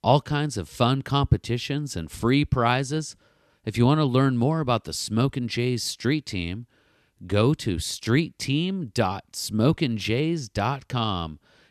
All kinds of fun competitions and free prizes if you want to learn more about the smoke and jay's street team go to streetteam.smokeandjays.com